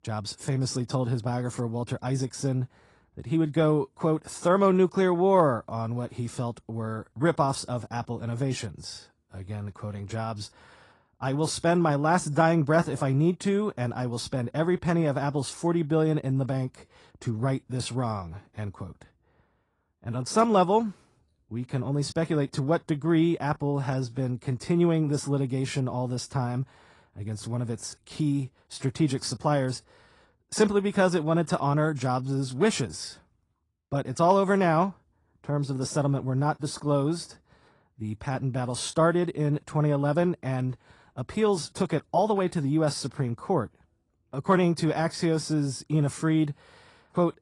Jobs famously told his biographer Walter Isaacson that he would go, quote, "thermonuclear war on what he felt were ripoffs of Apple innovations. Again, quoting Jobs, "I will spend my last dying breath if I need to, and I will spend every penny of Apple's forty billion in the bank to right this wrong, end quote." And on some level, we can only speculate to what degree Apple has been continuing this litigation all this time against one of its key strategic suppliers simply because it wanted to honor jobs' wishes but it's all over now terms of the settlement were not disclosed the patent battle started in 2011 and appeals took it all the way to the u.s. supreme court according to Axios's ina fried quote